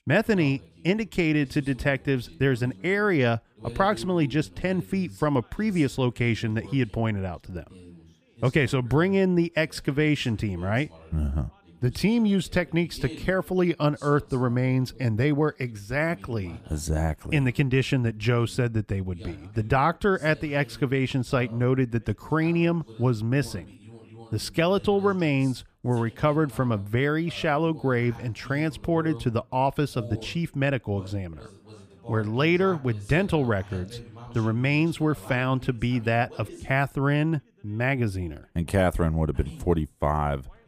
Metheny indicated to detectives there's an area approximately just ten feet from a previous location that he had pointed out to them okay so bring in the excavation team right uh-huh. the team used techniques to carefully unearth the remains and they were exactly exactly in the condition that joe said that they would be the doctor at the excavation site noted that the cranium was missing the skeletal remains were recovered from a very shallow grave and transported to the office of the chief medical examiner, where later, with dental records, the remains were found to be that of Catherine Magaziner. And Catherine would have been 45